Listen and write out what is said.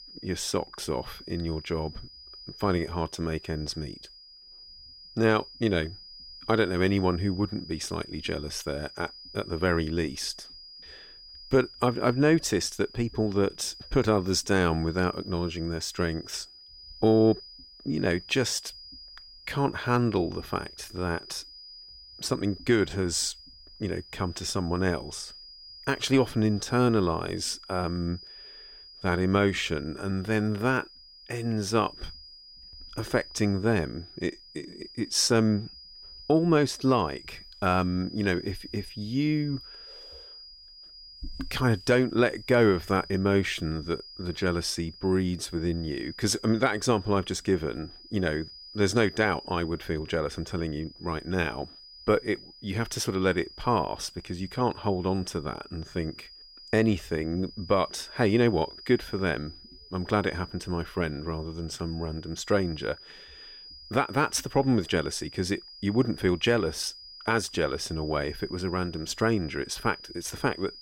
your socks off in your job, and finding it hard to make ends meet. Now, you know, I don't know anyone who wouldn't be slightly jealous there at, at the very least. But I've I've noticed that people that put others down without acknowledging their strengths, or you know just can't handle the fact that something good has you know come to someone else actually often internalize um that emotion and then that ends up affecting them it, it it's um almost like um you know if if you kind of don't let go of that emotion that the jealousy breeds within you because I mean that example I've just given you know there's no doubt I would feel jealous I'm telling you right now but it you have to sort of let it pass because you can't hold on to that and think anything but hey you know what good for them I'm glad it happened to my friend rather than some random stranger that that's the problem with jealousy because it you wouldn't feel jealous as jealous in a way. If it was a random stranger, it's fact. It's the fact that